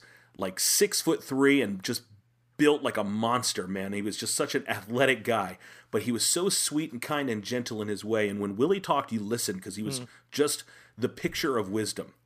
like six foot three and just. Built like a monster, man. He was just such an athletic guy, but he was so sweet and kind and gentle in his way. And when Willie talked, you listened because he was mm. just the picture of wisdom.